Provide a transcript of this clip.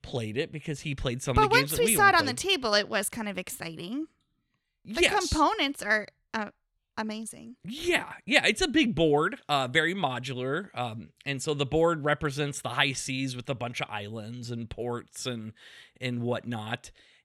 played it because he played some but of the once games we, that we saw it on played. the table it was kind of exciting the yes. components are amazing yeah yeah it's a big board uh, very modular um, and so the board represents the high seas with a bunch of islands and ports and and whatnot